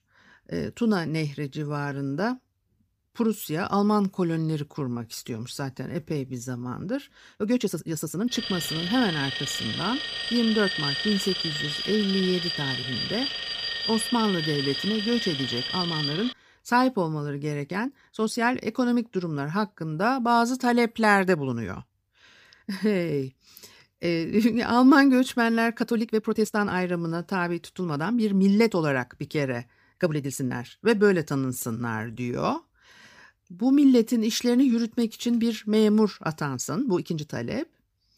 Tuna Nehri civarında Prusya Alman kolonileri kurmak istiyormuş zaten epey bir zamandır. O göç yasasının çıkmasının hemen arkasından 24 Mart 1857 tarihinde Osmanlı Devleti'ne göç edecek Almanların sahip olmaları gereken Sosyal ekonomik durumlar hakkında bazı taleplerde bulunuyor. Hey ee, Alman göçmenler Katolik ve Protestan ayrımına tabi tutulmadan bir millet olarak bir kere kabul edilsinler ve böyle tanınsınlar diyor. Bu milletin işlerini yürütmek için bir memur atansın bu ikinci talep.